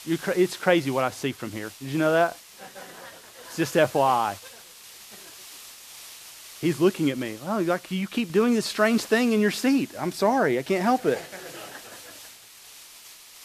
You're cra- it's crazy what i see from here did you know that it's just fyi he's looking at me like you keep doing this strange thing in your seat i'm sorry i can't help it